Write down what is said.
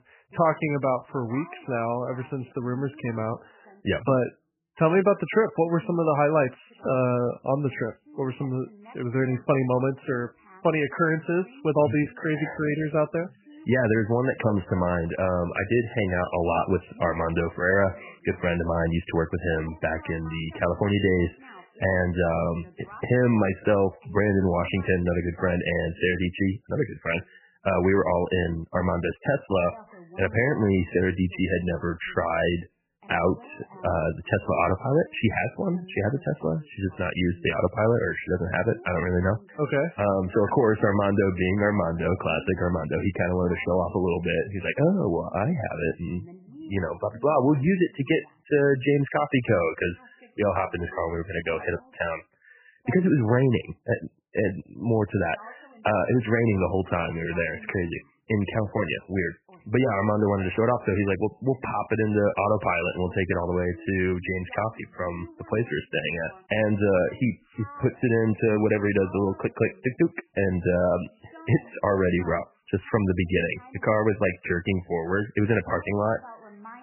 talking about for weeks now, ever since the rumors came out. Yeah. But tell me about the trip. What were some of the highlights uh, on the trip? What were some of were the, there any funny moments or? Funny occurrences with all these crazy creators out there. Yeah, there is one that comes to mind. Um, I did hang out a lot with Armando Ferrera, good friend of mine. Used to work with him back in the California days, and um, him, myself, Brandon Washington, another good friend, and Sarah another good friend. Uh, we were all in Armando's Tesla, and apparently, Sarah had never tried. Out uh, the Tesla autopilot. She has one. She has a Tesla. She just not used the autopilot, or she doesn't have it. I don't really know. Okay. um, so of course, Armando, being Armando, classic Armando, he kind of wanted to show off a little bit. He's like, oh well, I have it, and you know, blah blah blah. We'll use it to get to James Coffee Co. Because we all hopped in his car and we were going to go hit up the town. Because it was raining, and, and more to that, uh, it was raining the whole time we were there. It's crazy in California. Weird. But yeah, Armando wanted to show it off. So he's like, well, we'll pop it into autopilot and we'll take it all the way to James Coffee from the place we we're staying at. And uh, he, he puts it into whatever he does, the little click, click, dook, dook. And um, it's already rough just from the beginning. The car was like jerking forward. It was in a parking lot